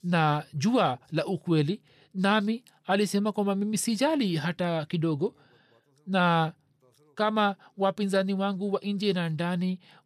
na jua la ukweli nami alisema kwamba mimi sijali hata kidogo na kama wapinzani wangu wa nje na ndani